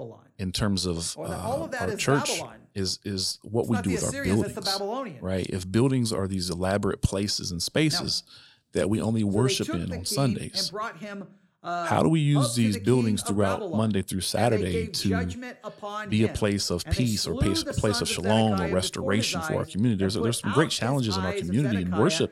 in terms of uh, our church is is what we do with our buildings right if buildings are these elaborate places and spaces that we only worship in on sundays how do we use these buildings throughout Monday through Saturday to be a place of peace or a place of shalom or restoration for our community? There's, there's some great challenges in our community, and worship